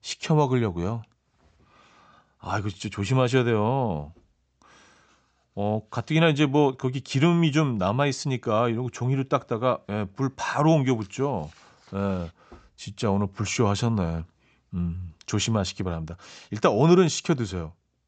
시켜 먹으려고요. 아, 이거 진짜 조심하셔야 돼요. 어 가뜩이나 이제 뭐 거기 기름이 좀 남아 있으니까 이런 거 종이를 닦다가 예, 불 바로 옮겨 붙죠. 예. 진짜 오늘 불쇼 하셨네. 음, 조심하시기 바랍니다. 일단 오늘은 시켜 드세요.